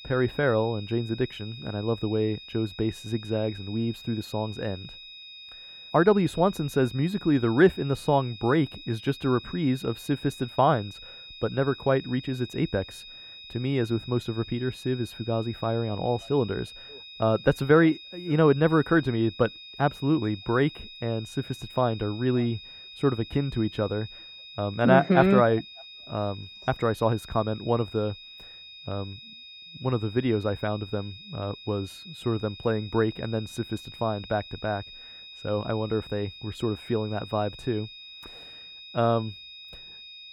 Perry Farrell and Jane's Addiction, and I love the way Joe's bass zigzags and weaves through the song's end. R.W. Swanson says, Musically, the riff in the song Break is just a reprise of Siv Fisted Finds, but never quite reaches its apex to me as with most of repeater Civ is fugazi firing on all cylinders uh, that's a very you know it never occurred to me but absolutely break and sophisted find are really sort of akin to each other um, and mm-hmm. a- after i um, after i saw his comment one of the um, one of the videos i found of them uh, was sort of them playing break and then sophisted find back to back so i wonder if they were sort of feeling that vibe too um